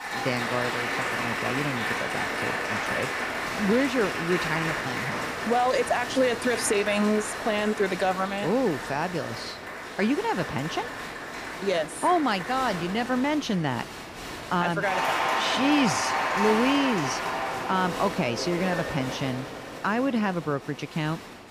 Vanguard or something like that. You don't need to go back to E trade. Where's your retirement plan held? Well, it's actually a thrift savings plan through the government. Oh, fabulous. Are you going to have a pension? Yes. Oh my God. You never mentioned that. Um, I forgot about that. Jeez Louise. Um, okay. So you're going to have a pension. I would have a brokerage account.